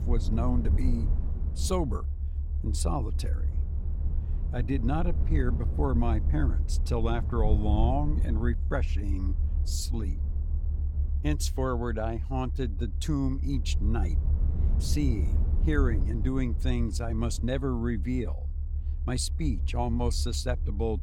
was known to be sober and solitary. I did not appear before my parents till after a long and refreshing sleep. Henceforward, I haunted the tomb each night. Seeing, hearing, and doing things I must never reveal. My speech, almost susceptible